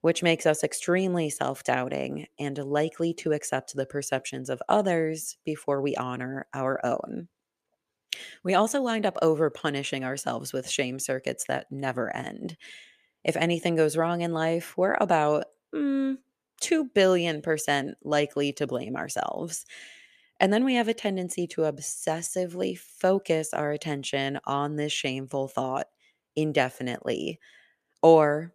which makes us extremely self-doubting and likely to accept the perceptions of others before we honor our own. We also wind up over-punishing ourselves with shame circuits that never end. If anything goes wrong in life, we're about mm, 2 billion percent likely to blame ourselves. And then we have a tendency to obsessively focus our attention on this shameful thought indefinitely or